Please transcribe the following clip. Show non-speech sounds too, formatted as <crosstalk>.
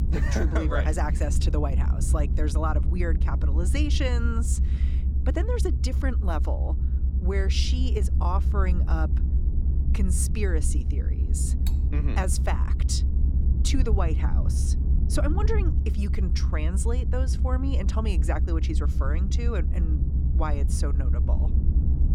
the true believer <laughs> right. has access to the White House. Like there's a lot of weird capitalizations. But then there's a different level where she is offering up conspiracy theories mm-hmm. as fact to the White House. So I'm wondering if you can translate those for me and tell me exactly what she's referring to and, and why it's so notable.